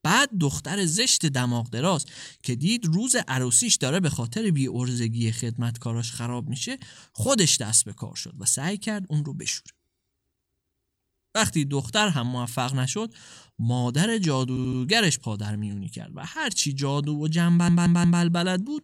بعد دختر زشت دماغ دراز که دید روز عروسیش داره به خاطر بی ارزگی خدمتکاراش خراب میشه خودش دست به کار شد و سعی کرد اون رو بشوره. وقتی دختر هم موفق نشد مادر جادوگرش پادر میونی کرد و هرچی جادو و جنبل بلد